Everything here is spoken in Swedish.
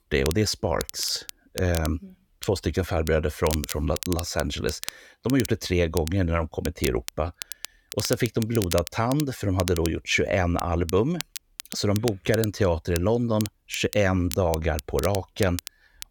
det, och det är Sparks. Eh, mm. Två stycken farbröder från, från Los Angeles. De har gjort det tre gånger när de kommit till Europa. Och Sen fick de blodad tand, för de hade då gjort 21 album. Så De bokade en teater i London, 21 dagar på raken